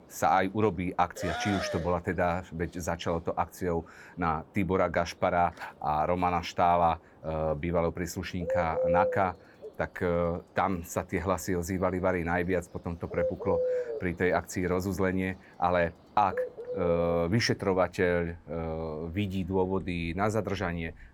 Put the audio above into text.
sa aj urobí akcia, či už to bola teda, veď začalo to akciou na Tibora Gašpara a Romana Štála, bývalého príslušníka Naka, tak tam sa tie hlasy ozývali, varí najviac potom to prepuklo pri tej akcii rozuzlenie, ale ak vyšetrovateľ vidí dôvody na zadržanie,